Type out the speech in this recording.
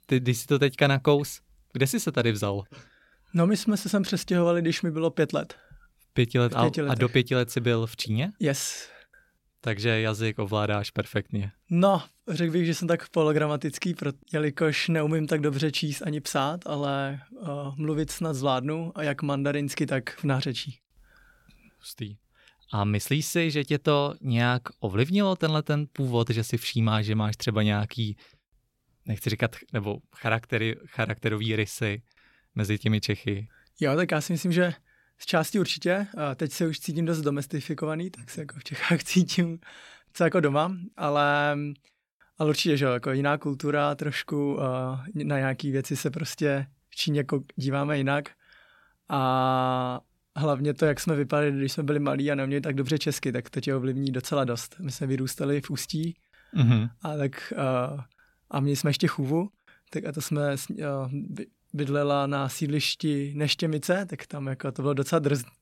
ty, když jsi to teďka kous, kde jsi se tady vzal? No my jsme se sem přestěhovali, když mi bylo pět let. Pěti let a, pěti a do pěti let jsi byl v Číně? Yes. Takže jazyk ovládáš perfektně. No, řekl bych, že jsem tak pologramatický, proto, jelikož neumím tak dobře číst ani psát, ale uh, mluvit snad zvládnu a jak mandarinsky, tak v nářečí. A myslíš si, že tě to nějak ovlivnilo tenhle ten původ, že si všímáš, že máš třeba nějaký, nechci říkat, nebo charakterové rysy mezi těmi Čechy? Jo, tak já si myslím, že z části určitě, teď se už cítím dost domestifikovaný, tak se jako v Čechách cítím co jako doma, ale, ale určitě, že jako jiná kultura, trošku uh, na nějaké věci se prostě v Číně jako díváme jinak a hlavně to, jak jsme vypadali, když jsme byli malí a neměli tak dobře česky, tak to tě ovlivní docela dost. My jsme vyrůstali v Ústí mm-hmm. a, tak, uh, a měli jsme ještě chůvu, tak a to jsme... Uh, bydlela na sídlišti Neštěmice, tak tam jako to bylo docela drs,